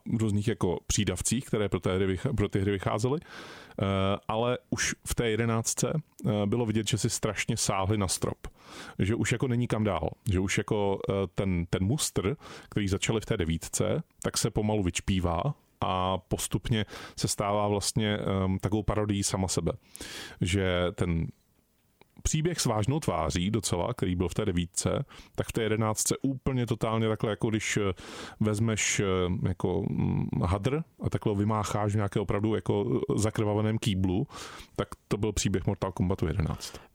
v různých jako přídavcích, které pro, hry, pro ty hry vycházely. Ale už v té jedenáctce bylo vidět, že si strašně sáhli na strop. Že už jako není kam dál. Že už jako ten, ten mustr, který začali v té devítce, tak se pomalu vyčpívá a postupně se stává vlastně takovou parodii sama sebe. Že ten příběh s vážnou tváří docela, který byl v té devítce, tak v té jedenáctce úplně totálně takhle, jako když vezmeš jako hadr a takhle vymácháš v nějaké opravdu jako zakrvaveném kýblu, tak to byl příběh Mortal Kombat 11.